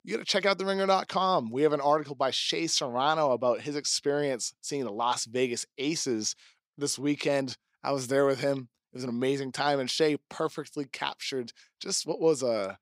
you gotta check out the ringer.com we have an article by shay serrano about his experience seeing the las vegas aces this weekend i was there with him it was an amazing time and shay perfectly captured just what was a